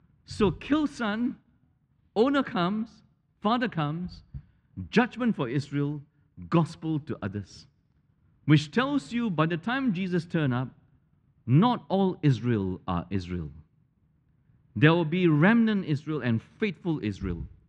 So kill son, owner comes, father comes, judgment for Israel, gospel to others which tells you by the time Jesus turn up not all Israel are Israel there will be remnant Israel and faithful Israel